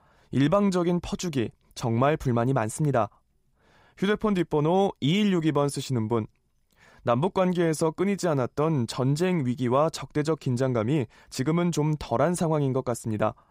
일방적인 퍼주기 정말 불만이 많습니다. 휴대폰 뒷번호 2162번 쓰시는 분 남북 관계에서 끊이지 않았던 전쟁 위기와 적대적 긴장감이 지금은 좀 덜한 상황인 것 같습니다.